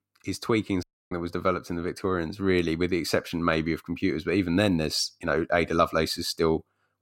is tweaking something that was developed in the Victorians, really, with the exception maybe of computers. But even then, there's you know Ada Lovelace is still